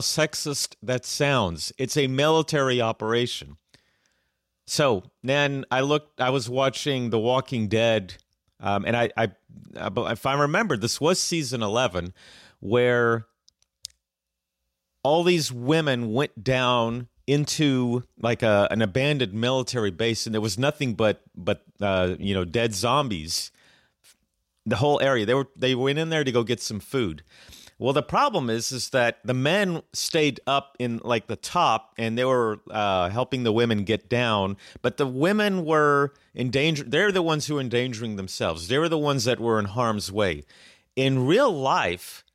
sexist that sounds. It's a military operation. So, then I looked. I was watching The Walking Dead, um, and I, I, I, if I remember, this was season eleven, where all these women went down into like a an abandoned military base, and there was nothing but but uh, you know dead zombies. The whole area. They were they went in there to go get some food well the problem is is that the men stayed up in like the top and they were uh, helping the women get down but the women were endangered they're the ones who are endangering themselves they were the ones that were in harm's way in real life